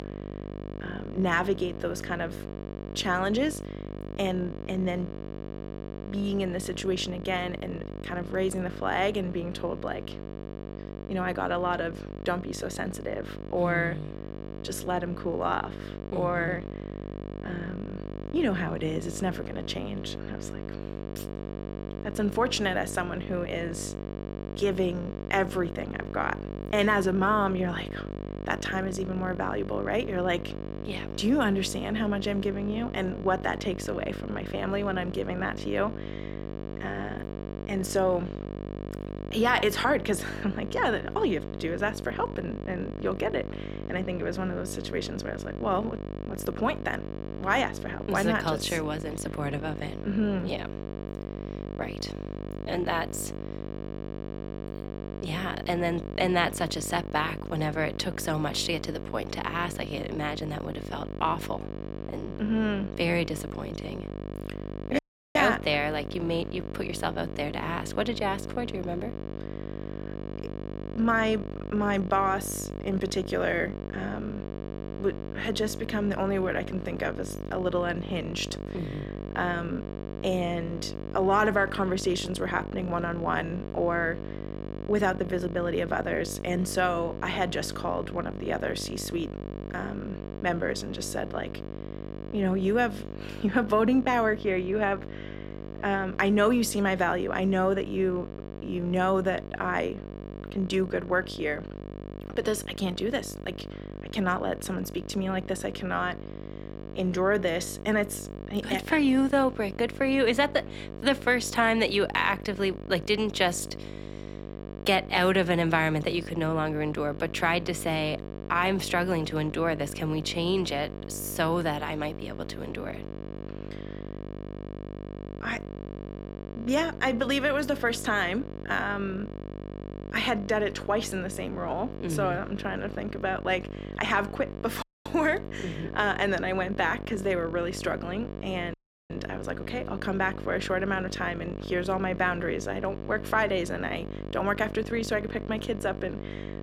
navigate those kind of challenges, and and then being in the situation again and kind of raising the flag and being told like. You know I got a lot of "Don't be so sensitive or mm. just let him cool off mm-hmm. or um, you know how it is. It's never gonna change. And I was like, that's unfortunate as someone who is giving everything I've got. And as a mom, you're like, that time is even more valuable, right? You're like, yeah, do you understand how much I'm giving you and what that takes away from my family when I'm giving that to you? Uh, and so. Yeah, it's hard cuz I'm like, yeah, all you have to do is ask for help and and you'll get it. And I think it was one of those situations where I was like, well, what, what's the point then? Why ask for help? Why Because the culture just- wasn't supportive of it. Mm-hmm. Yeah. Right. And that's Yeah, and then and that's such a setback whenever it took so much to get to the point to ask. Like I can imagine that would have felt awful and mm-hmm. very disappointing. You're yeah. out there like you made you put yourself out there to ask. What did you ask for, do you remember? My my boss in particular um, would, had just become the only word I can think of as a little unhinged, mm-hmm. um, and a lot of our conversations were happening one on one or without the visibility of others. And so I had just called one of the other C suite um, members and just said, like, you know, you have you have voting power here. You have um, I know you see my value. I know that you you know that I. And do good work here. But this, I can't do this. Like, I cannot let someone speak to me like this. I cannot endure this. And it's good I, I, for you though, Britt. Good for you. Is that the the first time that you actively like didn't just get out of an environment that you could no longer endure, but tried to say, I'm struggling to endure this. Can we change it so that I might be able to endure it? I yeah, I believe it was the first time. Um i had done it twice in the same role mm-hmm. so i'm trying to think about like i have quit before mm-hmm. uh, and then i went back because they were really struggling and i was like okay i'll come back for a short amount of time and here's all my boundaries i don't work fridays and i don't work after three so i could pick my kids up and